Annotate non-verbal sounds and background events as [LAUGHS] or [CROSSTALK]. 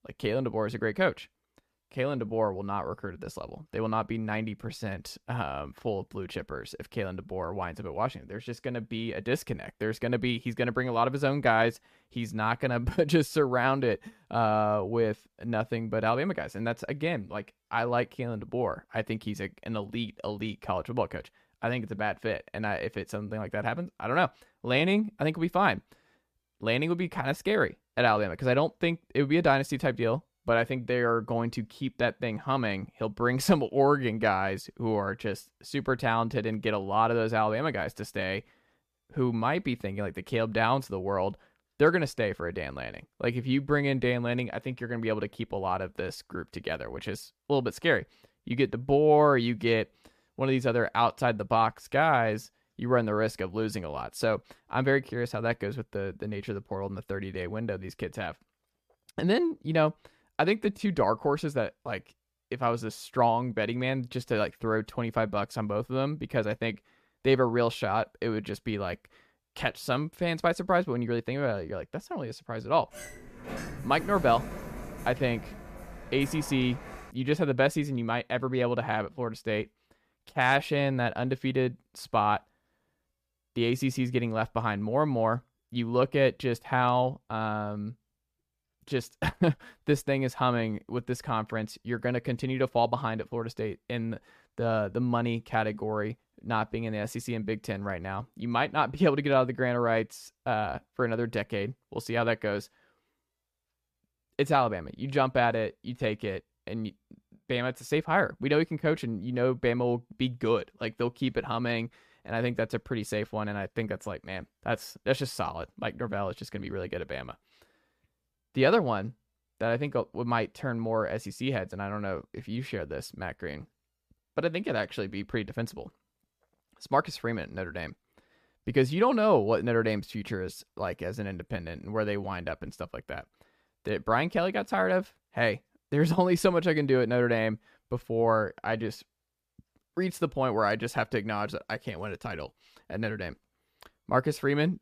like Kalen DeBoer is a great coach Kalen DeBoer will not recruit at this level. They will not be ninety percent um, full of blue chippers if Kalen DeBoer winds up at Washington. There's just going to be a disconnect. There's going to be he's going to bring a lot of his own guys. He's not going [LAUGHS] to just surround it uh, with nothing but Alabama guys. And that's again, like I like Kalen DeBoer. I think he's a, an elite, elite college football coach. I think it's a bad fit. And I, if it's something like that happens, I don't know. Landing, I think, will be fine. Landing would be kind of scary at Alabama because I don't think it would be a dynasty type deal. But I think they are going to keep that thing humming. He'll bring some Oregon guys who are just super talented and get a lot of those Alabama guys to stay who might be thinking like the Caleb Downs of the world, they're gonna stay for a Dan Lanning. Like if you bring in Dan Lanning, I think you're gonna be able to keep a lot of this group together, which is a little bit scary. You get the boar, you get one of these other outside the box guys, you run the risk of losing a lot. So I'm very curious how that goes with the the nature of the portal and the 30 day window these kids have. And then, you know. I think the two dark horses that, like, if I was a strong betting man, just to like throw 25 bucks on both of them, because I think they have a real shot. It would just be like catch some fans by surprise. But when you really think about it, you're like, that's not really a surprise at all. Mike Norvell, I think ACC, you just had the best season you might ever be able to have at Florida State. Cash in that undefeated spot. The ACC is getting left behind more and more. You look at just how, um, just [LAUGHS] this thing is humming with this conference. You're going to continue to fall behind at Florida state in the, the money category, not being in the sec and big 10 right now, you might not be able to get out of the grant of rights uh, for another decade. We'll see how that goes. It's Alabama. You jump at it, you take it and you, Bama. it's a safe hire. We know he can coach and you know, Bama will be good. Like they'll keep it humming. And I think that's a pretty safe one. And I think that's like, man, that's, that's just solid. Mike Norvell is just going to be really good at Bama. The other one that I think might turn more SEC heads, and I don't know if you share this, Matt Green, but I think it'd actually be pretty defensible. It's Marcus Freeman at Notre Dame. Because you don't know what Notre Dame's future is like as an independent and where they wind up and stuff like that. That Brian Kelly got tired of. Hey, there's only so much I can do at Notre Dame before I just reach the point where I just have to acknowledge that I can't win a title at Notre Dame. Marcus Freeman,